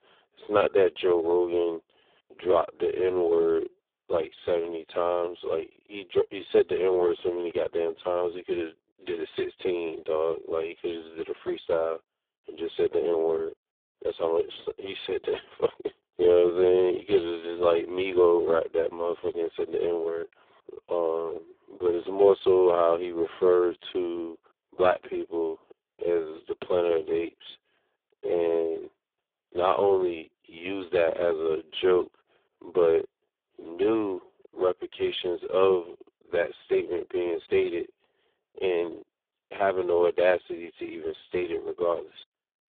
it's not that Joe Rogan dropped the N word like seventy times. Like he dro- he said the N word so many goddamn times. He could have did a sixteen dog. Like he could have just did a freestyle and just said the N word. That's how much he said that fucking. you know what I'm saying? He could have just like me go rap that and said the N word. Um, but it's more so how he referred to black people as the Planet of the Apes and not only used that as a joke, but new replications of that statement being stated and having the audacity to even state it regardless.